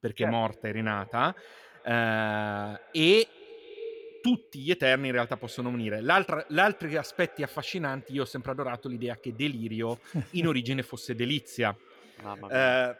perché eh. è morta, e è rinata. Eh, ...tutti gli Eterni in realtà possono unire... ...l'altro... altri aspetti affascinanti... ...io ho sempre adorato l'idea che Delirio... ...in origine fosse Delizia... Oh, mamma mia. Eh,